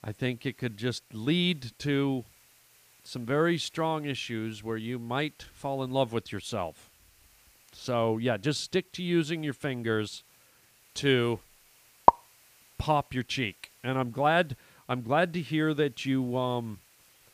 I think it could just lead to some very strong issues where you might fall in love with yourself. So, yeah, just stick to using your fingers to pop your cheek and i'm glad i'm glad to hear that you um